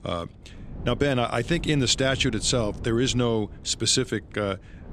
now, Ben, I, I think in the statute itself there is no specific. Uh,